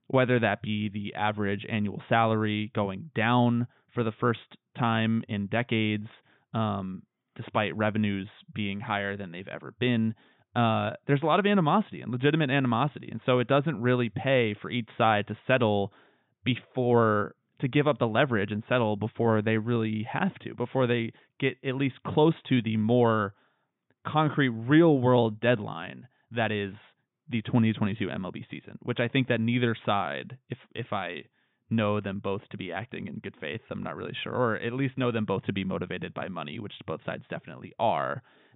whether that be the average annual salary going down for the first time in decades, um, despite revenues being higher than they've ever been. Uh, there's a lot of animosity and legitimate animosity. And so it doesn't really pay for each side to settle before to give up the leverage and settle before they really have to before they get at least close to the more concrete real world deadline that is the 2022 MLB season which i think that neither side if if i know them both to be acting in good faith i'm not really sure or at least know them both to be motivated by money which both sides definitely are